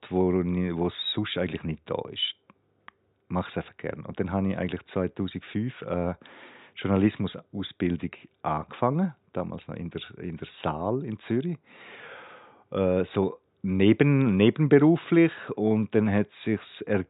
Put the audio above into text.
wo, wo es sonst eigentlich nicht da ist. Ich mache es einfach gerne. Und dann habe ich eigentlich 2005 äh, Journalismusausbildung angefangen, damals noch in der, in der Saal in Zürich. Äh, so neben, nebenberuflich. Und dann hat es sich